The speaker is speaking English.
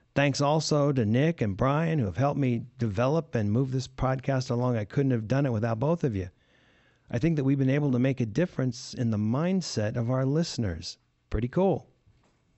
Thanks also to Nick and Brian, who have helped me develop and move this podcast along. I couldn't have done it without both of you. I think that we've been able to make a difference in the mindset of our listeners. Pretty cool.